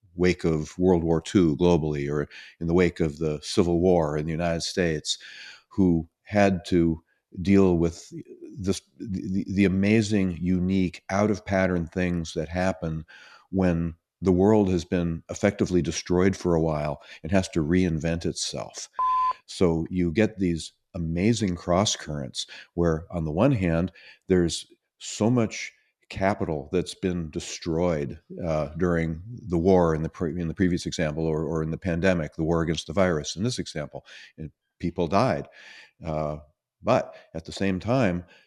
wake of World War II globally or in the wake of the Civil War in the United States, who had to deal with this the, the amazing unique out of pattern things that happen when the world has been effectively destroyed for a while and has to reinvent itself so you get these amazing cross currents where on the one hand there's so much capital that's been destroyed uh, during the war in the pre- in the previous example or, or in the pandemic the war against the virus in this example and people died uh but at the same time,